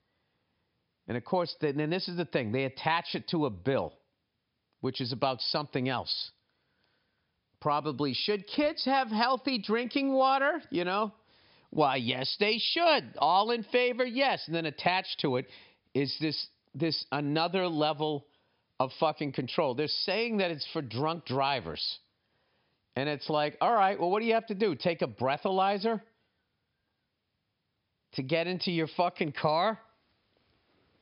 And of course, then this is the thing they attach it to a bill, which is about something else. Probably should kids have healthy drinking water, you know? Why, yes, they should. All in favor, yes. And then attached to it is this this another level of fucking control. They're saying that it's for drunk drivers. And it's like, all right, well, what do you have to do? Take a breathalyzer to get into your fucking car?